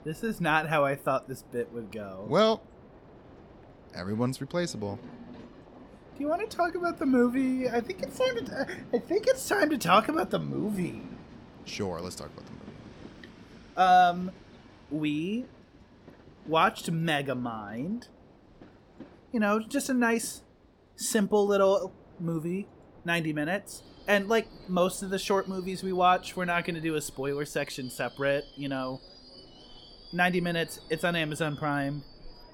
This is not how I thought this bit would go. Well, everyone's replaceable. Do you want to talk about the movie? I think it's time to t- I think it's time to talk about the movie. Sure, let's talk about the movie. Um, we watched Mega Mind. You know, just a nice simple little movie, 90 minutes. And, like most of the short movies we watch, we're not going to do a spoiler section separate. You know, 90 minutes, it's on Amazon Prime.